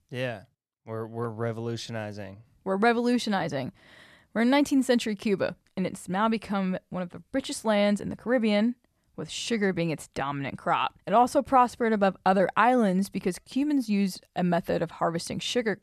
Yeah, we're, we're revolutionizing. We're revolutionizing. We're in 19th century Cuba, and it's now become one of the richest lands in the Caribbean with sugar being its dominant crop it also prospered above other islands because cubans used a method of harvesting sugar